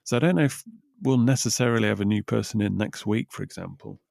so i don't know if we Will necessarily have a new person in next week, for example.